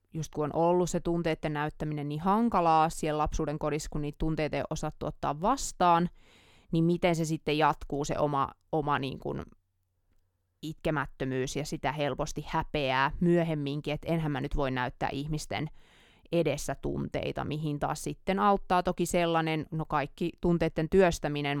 just kun on ollut se tunteiden näyttäminen niin hankalaa siellä lapsuuden kodissa, kun niitä tunteita ei osattu ottaa vastaan, niin miten se sitten jatkuu, se oma, oma niin kuin itkemättömyys ja sitä helposti häpeää myöhemminkin, että enhän mä nyt voi näyttää ihmisten edessä tunteita, mihin taas sitten auttaa toki sellainen, no kaikki tunteiden työstäminen,